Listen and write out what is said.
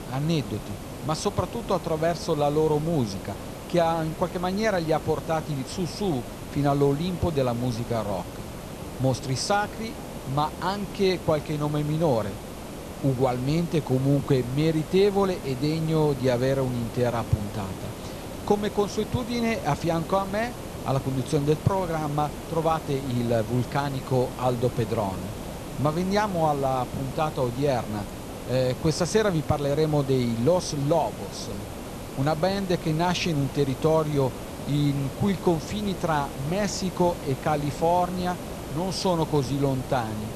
aneddoti, ma soprattutto attraverso la loro musica, che ha, in qualche maniera li ha portati su su fino all'Olimpo della musica rock. Mostri sacri, ma anche qualche nome minore, ugualmente comunque meritevole e degno di avere un'intera puntata. Come consuetudine, a fianco a me. Alla condizione del programma trovate il vulcanico Aldo Pedron. Ma veniamo alla puntata odierna. Eh, questa sera vi parleremo dei Los Lobos, una band che nasce in un territorio in cui i confini tra Messico e California non sono così lontani.